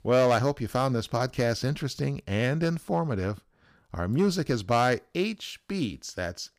Well, I hope you found this podcast interesting and informative. Our music is by H Beats. That's